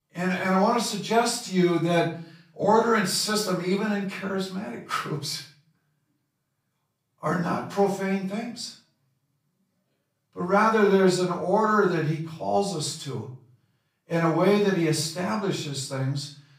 And, and I want to suggest to you that order and system, even in charismatic groups, are not profane things. But rather, there's an order that he calls us to in a way that he establishes things